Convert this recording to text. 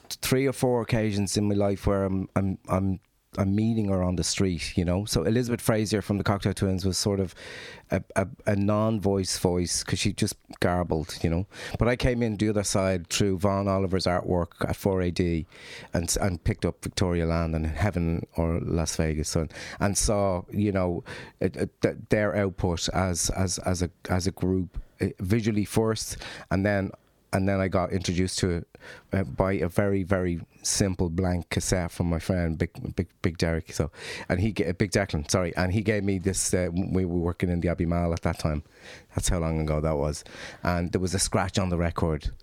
three or four occasions in my life where I'm, I'm, I'm, I'm meeting her on the street, you know. So Elizabeth Fraser from the Cocktail Twins was sort of a a, a non voice voice because she just garbled, you know. But I came in the other side through Von Oliver's artwork at 4AD and and picked up Victoria Land and Heaven or Las Vegas, and, and saw, you know. It, it, their output as, as as a as a group visually first, and then and then I got introduced to, it by a very very simple blank cassette from my friend big big big Derek so, and he big Declan sorry and he gave me this uh, we were working in the Abbey Mall at that time, that's how long ago that was, and there was a scratch on the record,